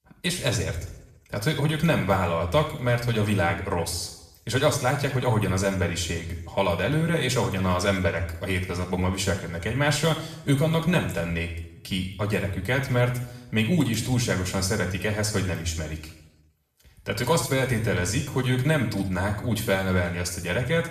és ezért. Tehát, hogy ők nem vállaltak, mert hogy a világ rossz. És hogy azt látják, hogy ahogyan az emberiség halad előre, és ahogyan az emberek a hétköznapokban viselkednek egymással, ők annak nem tennék ki a gyereküket, mert még úgy is túlságosan szeretik ehhez, hogy nem ismerik. Tehát ők azt feltételezik, hogy ők nem tudnák úgy felnevelni azt a gyereket,